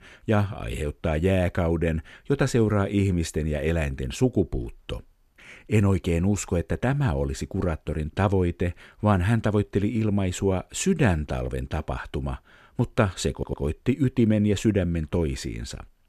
ja aiheuttaa jääkauden, jota seuraa ihmisten ja eläinten sukupuutto. En oikein usko, että tämä olisi kurattorin tavoite, vaan hän tavoitteli ilmaisua sydäntalven tapahtuma, mutta sekoitti ytimen ja sydämen toisiinsa.